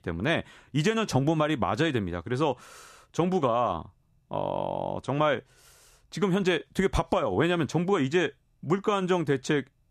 이제는 정부 말이 맞아야 됩니다. 그래서 정부가, 어, 정말, 지금 현재 되게 바빠요. 왜냐하면 정부가 이제 물가 안정 대책